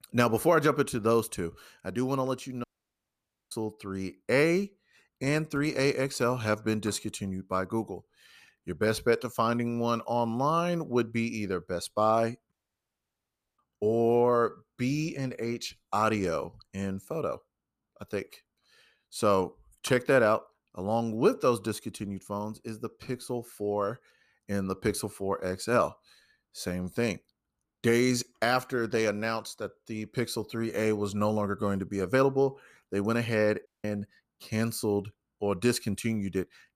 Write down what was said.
Now, before I jump into those two, I do want to let you know Pixel 3A and 3A XL have been discontinued by Google. Your best bet to finding one online would be either Best Buy, or B&H Audio and Photo. I think so, check that out. Along with those discontinued phones is the Pixel 4 and the Pixel 4 XL. Same thing. Days after they announced that the Pixel 3A was no longer going to be available, they went ahead and canceled or discontinued it